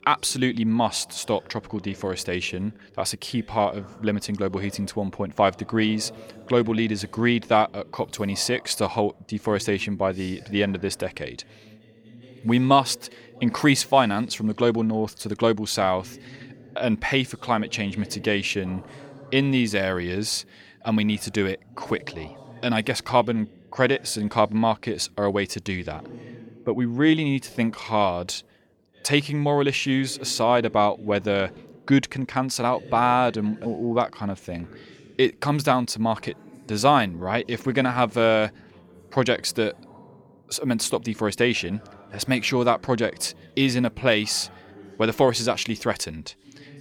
absolutely must stop tropical deforestation. That's a key part of limiting global heating to 1.5 degrees. Global leaders agreed that at COP26 to halt deforestation by the, the end of this decade. We must increase finance from the global north to the global south and pay for climate change mitigation in these areas. And we need to do it quickly. And I guess carbon. Credits and carbon markets are a way to do that. But we really need to think hard, taking moral issues aside about whether good can cancel out bad and all that kind of thing. It comes down to market design, right? If we're going to have uh, projects that are meant to stop deforestation, let's make sure that project is in a place where the forest is actually threatened.